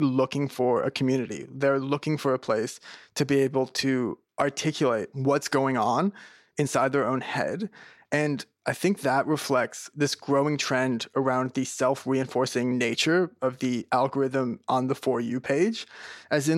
looking for a community. They're looking for a place to be able to articulate what's going on inside their own head. And I think that reflects this growing trend around the self reinforcing nature of the algorithm on the for you page. As